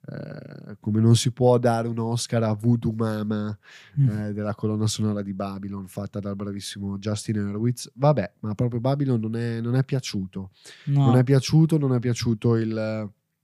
eh, come non si può dare un Oscar a Voodoo Mama eh, mm. della colonna sonora di Babylon fatta dal bravissimo Justin Hurwitz. vabbè ma proprio Babylon non è, non è piaciuto no. non è piaciuto non è piaciuto il,